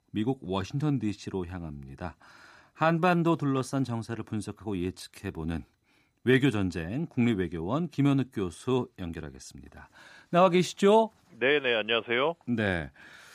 미국 워싱턴 D.C.로 향합니다. 한반도 둘러싼 정세를 분석하고 예측해보는 외교 전쟁 국립외교원 김현욱 교수 연결하겠습니다. 나와 계시죠? 네, 네. 안녕하세요. 네.